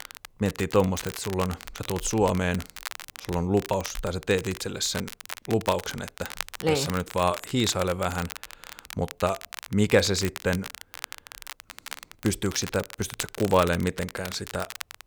Miettii tuommoista, että sulla on, sä tulet Suomeen, sulla on lupaus, tai sä teet itselle sen lupauksen, että tässä niin. mä nyt vaan hiisailen vähän, mutta mikä se sitten, pystyykö sitä, pystytkö kuvailemaan mitenkään sitä